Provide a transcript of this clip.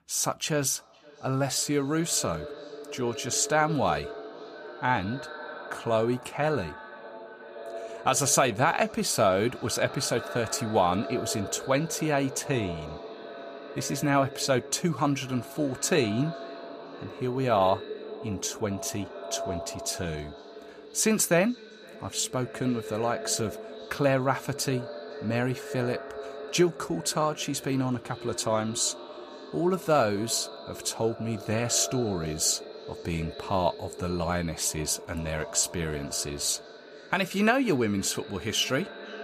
such as Alessia Russo, Georgia Stanway and Chloe Kelly. As I say, that episode was episode 31. It was in 2018. This is now episode 214. And here we are in 2022. Since then, I've spoken with the likes of Claire Rafferty, Mary Phillip, Jill Coulthard. She's been on a couple of times. All of those have told me their stories of being part of the lionesses and their experiences. And if you know your women's football history,